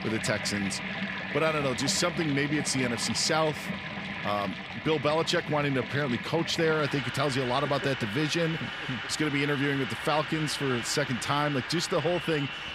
for the Texans, but I don't know, just something, maybe it's the NFC South. Um, Bill Belichick wanting to apparently coach there. I think it tells you a lot about that division. He's going to be interviewing with the Falcons for a second time. Like just the whole thing.